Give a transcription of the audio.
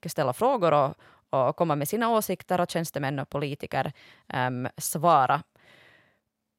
ställa frågor och, och komma med sina åsikter och tjänstemän och politiker äm, svara.